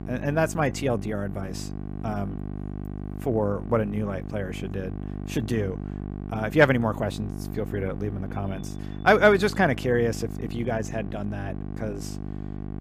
And, and that's my TLDR advice, um, for what a new light player should did, should do. Uh, if you have any more questions, feel free to leave them in the comments. I, I was just kind of curious if, if you guys had done that, cause